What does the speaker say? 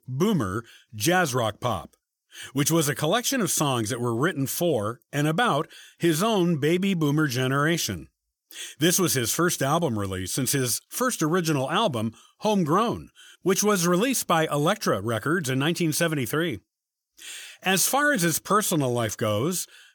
Boomer Jazz Rock Pop, which was a collection of songs that were written for and about his own baby boomer generation. This was his first album release since his first original album, Homegrown. Which was released by Elektra Records in nineteen seventy three. As far as his personal life goes,